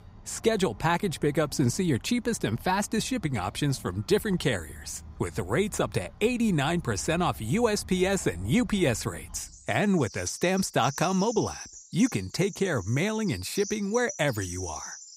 Schedule package pickups and see your cheapest and fastest shipping options from different carriers. With rates up to 89% off USPS and UPS rates. And with the Stamps.com mobile app, you can take care of mailing and shipping wherever you are.